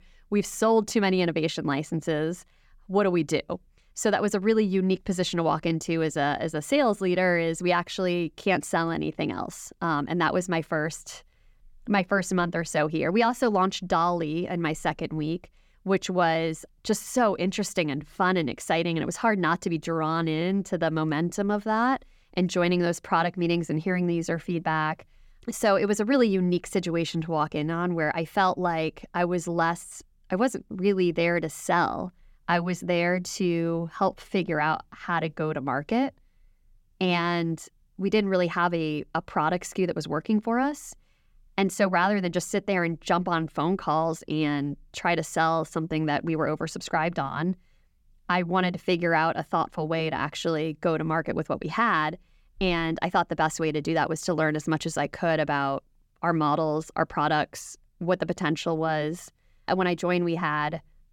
We've sold too many innovation licenses. What do we do? So that was a really unique position to walk into as a as a sales leader. Is we actually can't sell anything else, um, and that was my first my first month or so here. We also launched Dolly in my second week, which was just so interesting and fun and exciting, and it was hard not to be drawn into the momentum of that and joining those product meetings and hearing the user feedback. So it was a really unique situation to walk in on where I felt like I was less I wasn't really there to sell. I was there to help figure out how to go to market. And we didn't really have a, a product skew that was working for us. And so rather than just sit there and jump on phone calls and try to sell something that we were oversubscribed on, I wanted to figure out a thoughtful way to actually go to market with what we had. And I thought the best way to do that was to learn as much as I could about our models, our products, what the potential was. And when I joined, we had.